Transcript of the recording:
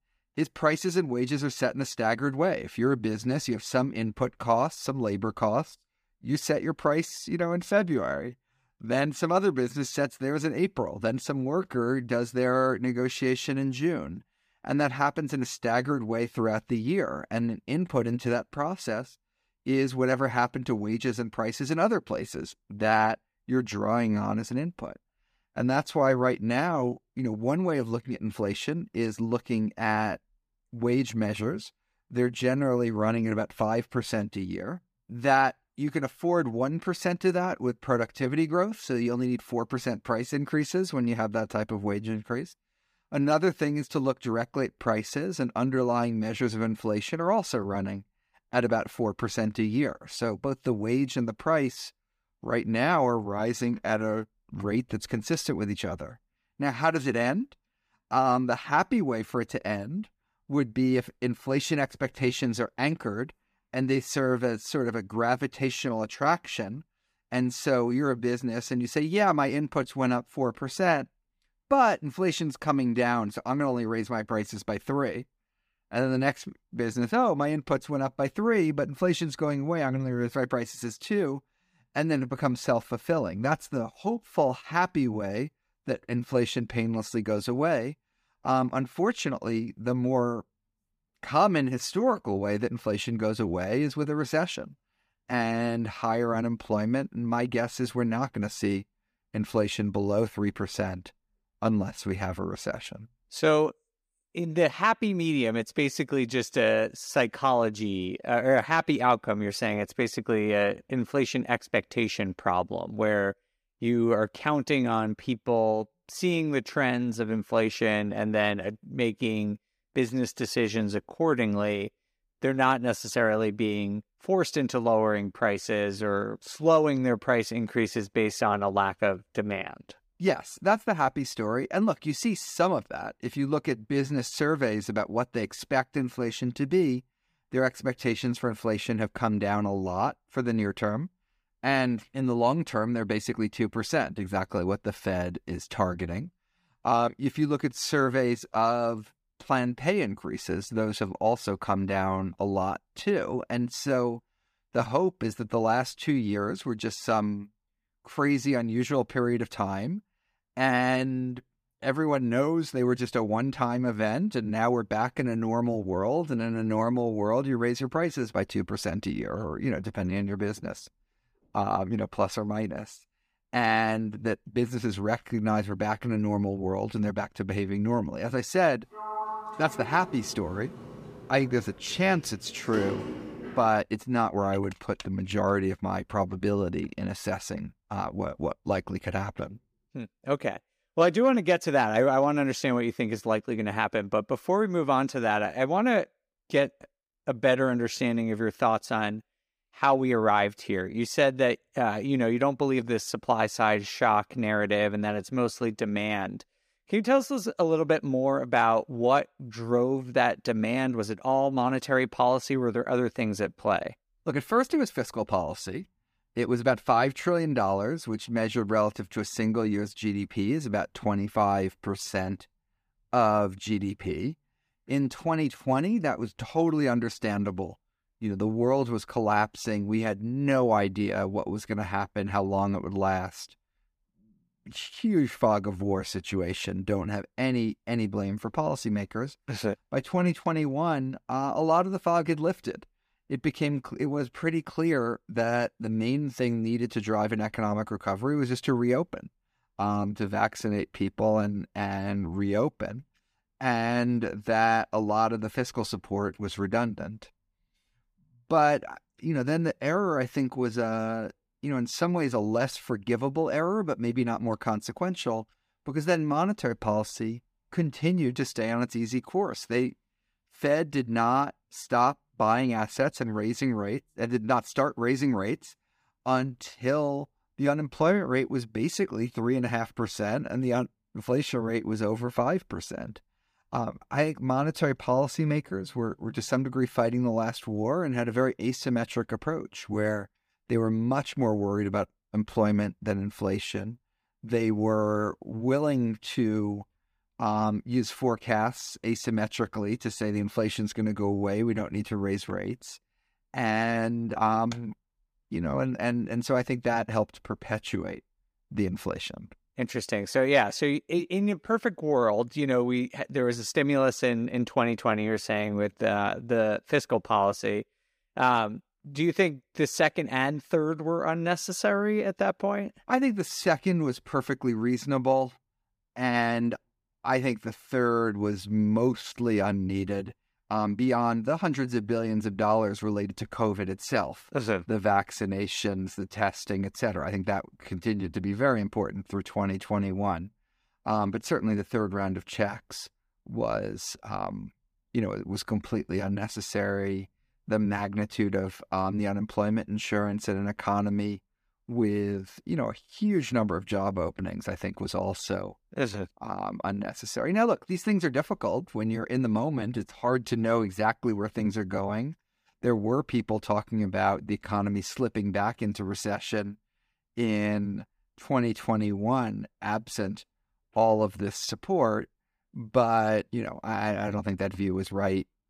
is prices and wages are set in a staggered way if you're a business you have some input costs some labor costs you set your price you know in february then some other business sets theirs in April. Then some worker does their negotiation in June. And that happens in a staggered way throughout the year. And an input into that process is whatever happened to wages and prices in other places that you're drawing on as an input. And that's why right now, you know, one way of looking at inflation is looking at wage measures. They're generally running at about 5% a year. That you can afford 1% of that with productivity growth. So you only need 4% price increases when you have that type of wage increase. Another thing is to look directly at prices and underlying measures of inflation are also running at about 4% a year. So both the wage and the price right now are rising at a rate that's consistent with each other. Now, how does it end? Um, the happy way for it to end would be if inflation expectations are anchored. And they serve as sort of a gravitational attraction. And so you're a business and you say, yeah, my inputs went up 4%, but inflation's coming down. So I'm going to only raise my prices by three. And then the next business, oh, my inputs went up by three, but inflation's going away. I'm going to only raise my prices as two. And then it becomes self fulfilling. That's the hopeful, happy way that inflation painlessly goes away. Um, unfortunately, the more. Common historical way that inflation goes away is with a recession and higher unemployment. And my guess is we're not going to see inflation below 3% unless we have a recession. So, in the happy medium, it's basically just a psychology uh, or a happy outcome. You're saying it's basically an inflation expectation problem where you are counting on people seeing the trends of inflation and then making. Business decisions accordingly, they're not necessarily being forced into lowering prices or slowing their price increases based on a lack of demand. Yes, that's the happy story. And look, you see some of that. If you look at business surveys about what they expect inflation to be, their expectations for inflation have come down a lot for the near term. And in the long term, they're basically 2%, exactly what the Fed is targeting. Uh, if you look at surveys of Plan pay increases; those have also come down a lot too. And so, the hope is that the last two years were just some crazy, unusual period of time, and everyone knows they were just a one-time event. And now we're back in a normal world. And in a normal world, you raise your prices by two percent a year, or, you know, depending on your business, um, you know, plus or minus. And that businesses recognize we're back in a normal world, and they're back to behaving normally. As I said. That's the happy story. I think there's a chance it's true, but it's not where I would put the majority of my probability in assessing uh, what what likely could happen. Okay, well, I do want to get to that. I, I want to understand what you think is likely going to happen, but before we move on to that, I, I want to get a better understanding of your thoughts on how we arrived here. You said that uh, you know you don't believe this supply side shock narrative and that it's mostly demand can you tell us a little bit more about what drove that demand was it all monetary policy were there other things at play look at first it was fiscal policy it was about $5 trillion which measured relative to a single year's gdp is about 25% of gdp in 2020 that was totally understandable you know the world was collapsing we had no idea what was going to happen how long it would last Huge fog of war situation. Don't have any any blame for policymakers. By 2021, uh, a lot of the fog had lifted. It became it was pretty clear that the main thing needed to drive an economic recovery was just to reopen, um, to vaccinate people and and reopen, and that a lot of the fiscal support was redundant. But you know, then the error I think was a. Uh, You know, in some ways, a less forgivable error, but maybe not more consequential, because then monetary policy continued to stay on its easy course. The Fed did not stop buying assets and raising rates, and did not start raising rates until the unemployment rate was basically three and a half percent and the inflation rate was over five percent. I think monetary policymakers were, to some degree, fighting the last war and had a very asymmetric approach where. They were much more worried about employment than inflation. They were willing to um, use forecasts asymmetrically to say the inflation is going to go away. We don't need to raise rates, and um, you know, and, and and so I think that helped perpetuate the inflation. Interesting. So yeah. So in your perfect world, you know, we there was a stimulus in in twenty twenty. You're saying with uh, the fiscal policy. Um, do you think the second and third were unnecessary at that point? I think the second was perfectly reasonable, and I think the third was mostly unneeded um, beyond the hundreds of billions of dollars related to COVID itself—the vaccinations, the testing, et cetera. I think that continued to be very important through 2021, um, but certainly the third round of checks was—you um, know—it was completely unnecessary. The magnitude of um, the unemployment insurance in an economy with, you know, a huge number of job openings, I think, was also is it? Um, unnecessary. Now, look, these things are difficult when you're in the moment. It's hard to know exactly where things are going. There were people talking about the economy slipping back into recession in 2021, absent all of this support. But, you know, I, I don't think that view is right.